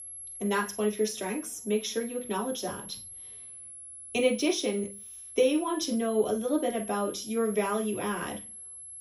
and that's one of your strengths, make sure you acknowledge that. In addition, they want to know a little bit about your value add.